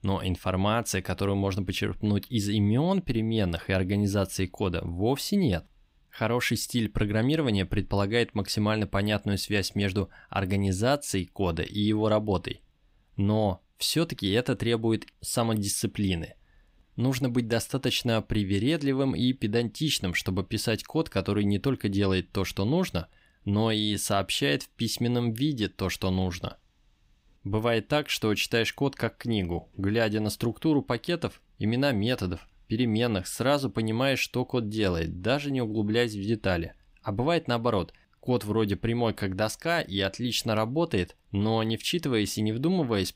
но информации, которую можно почерпнуть из имен переменных и организации кода, вовсе нет. Хороший стиль программирования предполагает максимально понятную связь между организацией кода и его работой. Но все-таки это требует самодисциплины. Нужно быть достаточно привередливым и педантичным, чтобы писать код, который не только делает то, что нужно, но и сообщает в письменном виде то, что нужно. Бывает так, что читаешь код как книгу, глядя на структуру пакетов, имена методов, переменных, сразу понимаешь, что код делает, даже не углубляясь в детали. А бывает наоборот, код вроде прямой как доска и отлично работает, но не вчитываясь и не